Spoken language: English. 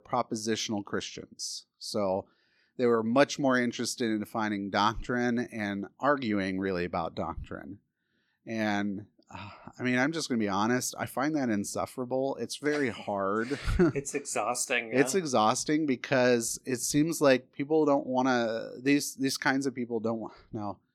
propositional Christians. So they were much more interested in defining doctrine and arguing really about doctrine and. I mean, I'm just going to be honest. I find that insufferable. It's very hard. it's exhausting. Yeah. It's exhausting because it seems like people don't want to, these, these kinds of people don't want, no,